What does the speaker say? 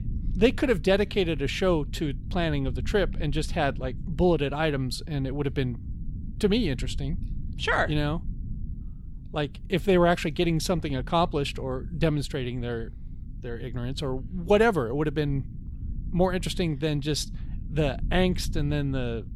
They could have dedicated a show to planning of the trip and just had like bulleted items and it would have been to me interesting. Sure. You know? Like if they were actually getting something accomplished or demonstrating their their ignorance or whatever. It would have been more interesting than just the angst and then the,